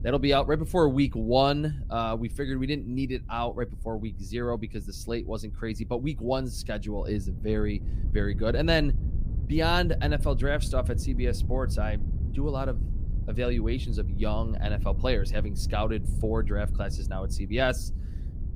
That'll be out right before week 1. Uh we figured we didn't need it out right before week 0 because the slate wasn't crazy, but week 1's schedule is very very good. And then beyond NFL draft stuff at CBS Sports, I do a lot of Evaluations of young NFL players having scouted four draft classes now at CBS,